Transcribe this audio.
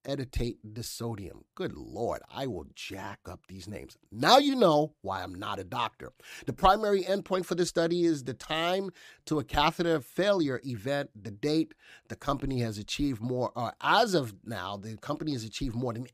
Meditate the sodium. Good Lord, I will jack up these names. Now you know why I'm not a doctor. The primary endpoint for this study is the time to a catheter failure event, the date the company has achieved more, or uh, as of now, the company has achieved more than